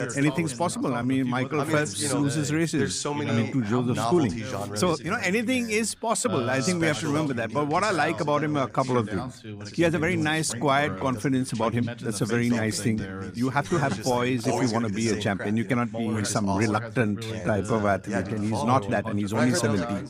anything's possible. I mean, Michael Phelps loses races. I mean, to Joseph schooling. So, you know, anything is possible. I think we have to remember that. But what I like about him are a couple of things. He has a very nice, quiet confidence about him. That's a very nice thing. You have to have poise if you want to be a champion. You cannot be some reluctant type of athlete. And he's not that. And he's only 17.